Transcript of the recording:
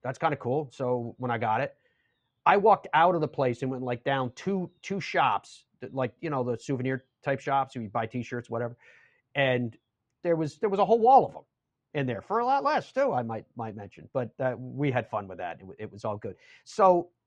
that's kind of cool. So when I got it, I walked out of the place and went like down two two shops, like you know the souvenir type shops you buy T shirts, whatever, and. There was there was a whole wall of them, in there for a lot less too. I might might mention, but uh, we had fun with that. It was all good. So,